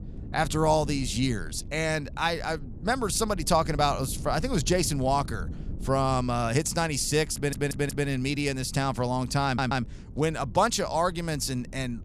after all these years, and I, I remember somebody talking about—I think it was Jason Walker from uh, Hits ninety six—been in media in this town for a long time. When a bunch of arguments and and